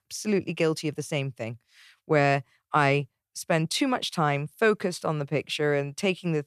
guilty of the same thing where I spend too much time focused on the picture and taking